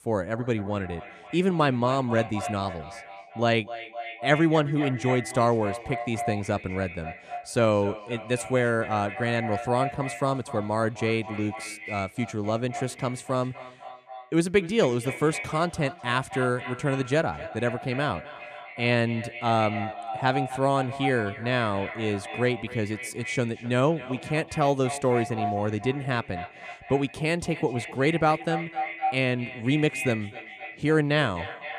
for it. Everybody wanted it. Even my mom read these novels. Like everyone who enjoyed Star Wars picked these things up and read them. So it, that's where uh, Grand Admiral Thrawn comes from. It's where Mara Jade Luke's uh, future love interest comes from. It was a big deal. It was the first content after Return of the Jedi that ever came out, and um, having Thrawn here now is great because it's it's shown that no, we can't tell those stories anymore. They didn't happen, but we can take what was great about them and remix them here and now.